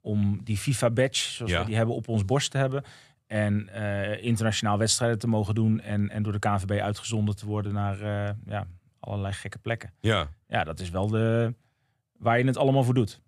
om die FIFA-badge, zoals ja. we die hebben, op ons borst te hebben. En uh, internationaal wedstrijden te mogen doen. en, en door de KNVB uitgezonden te worden. naar uh, ja, allerlei gekke plekken. Ja, ja dat is wel de, waar je het allemaal voor doet.